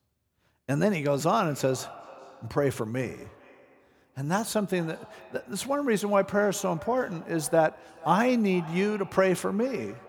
and then he goes on and says, Pray for me. And that's something that, that's one reason why prayer is so important is that I need you to pray for me.